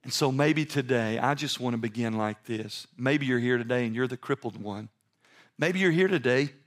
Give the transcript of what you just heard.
And so maybe today, I just want to begin like this. Maybe you're here today and you're the crippled one. Maybe you're here today